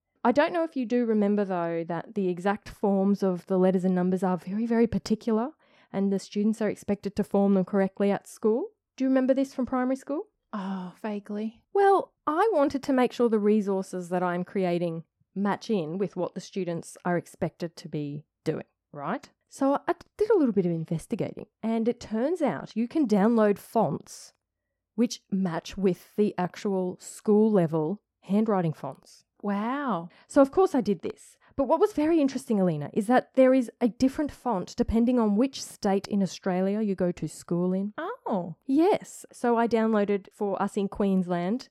I don't know if you do remember though that the exact forms of the letters and numbers are very very particular. And the students are expected to form them correctly at school? Do you remember this from primary school? Oh, vaguely. Well, I wanted to make sure the resources that I'm creating match in with what the students are expected to be doing, right? So I did a little bit of investigating, and it turns out you can download fonts which match with the actual school level handwriting fonts wow so of course i did this but what was very interesting alina is that there is a different font depending on which state in australia you go to school in oh yes so i downloaded for us in queensland